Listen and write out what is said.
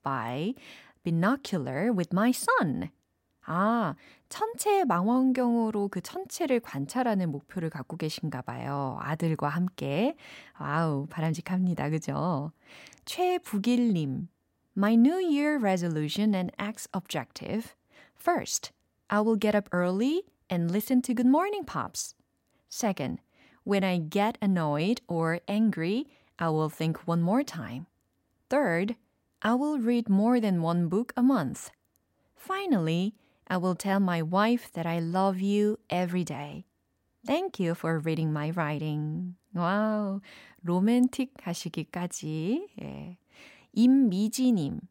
by binocular with my son. 아~ 천체 망원경으로 그 천체를 관찰하는 목표를 갖고 계신가 봐요 아들과 함께 아우 바람직합니다 그죠 최부길 님 (my new year resolution and acts objective) (first) (i will get up early and listen to good morning pops) (second) (when i get annoyed or angry) (i will think one more time) (third) (i will read more than one book a month) (finally) I will tell my wife that I love you every day. Thank you for reading my writing. Wow. Romantic 하시기까지. Yeah.